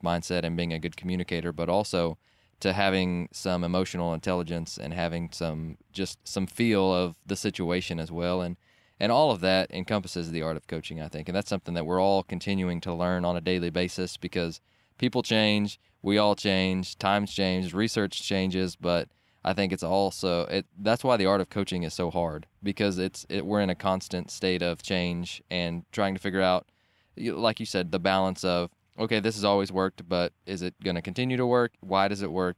mindset and being a good communicator, but also to having some emotional intelligence and having some just some feel of the situation as well and, and all of that encompasses the art of coaching, I think. And that's something that we're all continuing to learn on a daily basis because people change, we all change, times change, research changes, but I think it's also that's why the art of coaching is so hard because it's we're in a constant state of change and trying to figure out, like you said, the balance of okay this has always worked but is it going to continue to work? Why does it work?